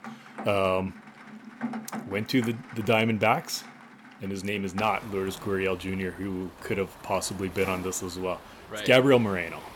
um, went to the, the Diamondbacks and his name is not Lourdes Gurriel Jr., who could have possibly been on this as well. Right. It's Gabriel Moreno,